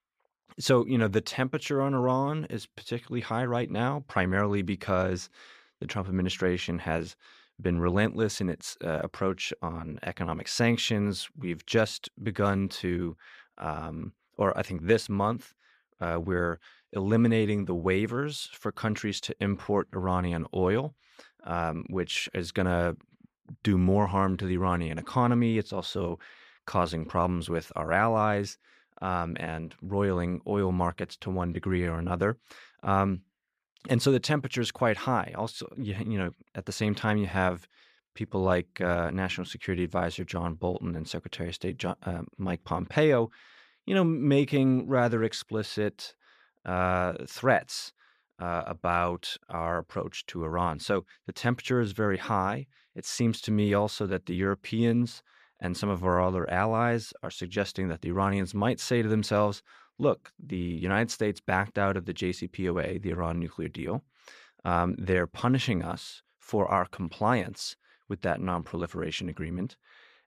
so, you know, the temperature on Iran is particularly high right now, primarily because the Trump administration has been relentless in its uh, approach on economic sanctions. We've just begun to, um, or I think this month, uh, we're eliminating the waivers for countries to import Iranian oil, um, which is going to do more harm to the Iranian economy. It's also causing problems with our allies um, and roiling oil markets to one degree or another. Um, and so the temperature is quite high. Also, you, you know, at the same time, you have people like uh, National Security Advisor John Bolton and Secretary of State John, uh, Mike Pompeo. You know, making rather explicit uh, threats uh, about our approach to Iran. So the temperature is very high. It seems to me also that the Europeans and some of our other allies are suggesting that the Iranians might say to themselves, look, the United States backed out of the JCPOA, the Iran nuclear deal. Um, they're punishing us for our compliance with that nonproliferation agreement.